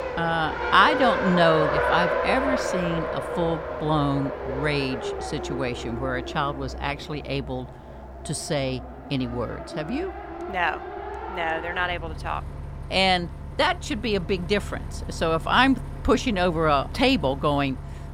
I don't know if I've ever seen a full-blown rage situation where a child was actually able to say any words. have you? No, no, they're not able to talk. And that should be a big difference. So if I'm pushing over a table going,